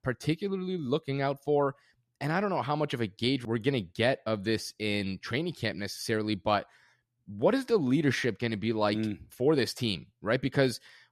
particularly looking out for, and I don't know how much of a gauge we're going to get of this in training camp necessarily, but what is the leadership going to be like mm. for this team, right? Because